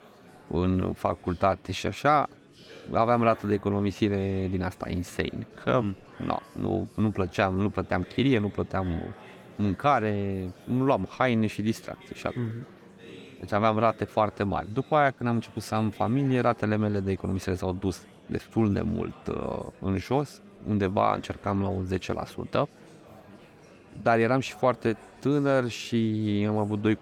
în facultate și așa, aveam rate de economisire din asta insane. Că, mm-hmm. no, nu, nu plăceam, nu plăteam chirie, nu plăteam mâncare, nu luam haine și distracții și așa. Mm-hmm. Deci aveam rate foarte mari. După aia când am început să am familie, ratele mele de economisire s-au dus destul de mult uh, în jos. Undeva încercam la 10%, mm-hmm. dar eram și foarte tânăr și am avut doi